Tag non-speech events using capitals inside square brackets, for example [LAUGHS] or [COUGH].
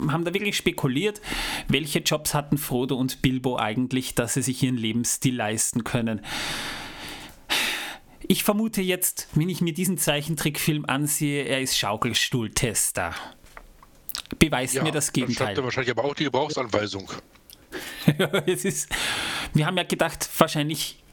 haben da wirklich spekuliert, welche Jobs hatten Frodo und Bilbo eigentlich, dass sie sich ihren Lebensstil leisten können. Ich vermute jetzt, wenn ich mir diesen Zeichentrickfilm ansehe, er ist Schaukelstuhltester. Beweist ja, mir das dann Gegenteil. Ich habe wahrscheinlich aber auch die Gebrauchsanweisung. [LAUGHS] ja, es ist, wir haben ja gedacht, wahrscheinlich